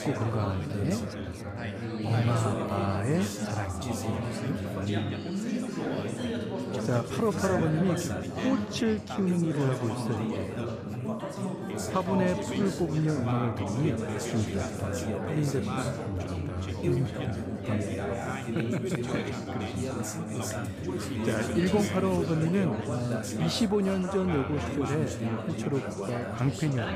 건강하게 자라서 엄마, 아빠의 자랑이 되어주세요. 음. 자, 8호, 8호버님이 꽃을 키우는 일을 하고 있어요. 화분에 풀을 뽑으며 음악을 들으니 힘들었다, 힐링됐다, 힘들었다, 힐링됐다. 반복입니다. 그러십니까? 자, 10855번님은 25년 전 여고 시절에 현철 오빠